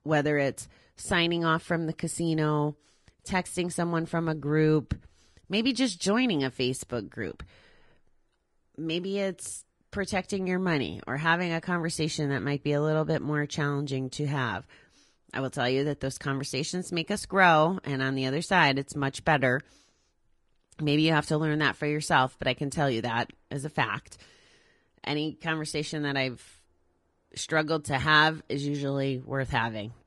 whether it's signing off from the casino, texting someone from a group. Maybe just joining a Facebook group. Maybe it's protecting your money or having a conversation that might be a little bit more challenging to have. I will tell you that those conversations make us grow. And on the other side, it's much better. Maybe you have to learn that for yourself, but I can tell you that as a fact, any conversation that I've struggled to have is usually worth having.